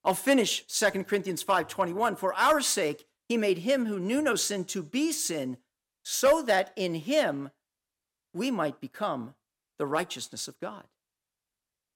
I'll finish Second Corinthians five twenty one. For our sake, He made Him who knew no sin to be sin, so that in Him, we might become the righteousness of God.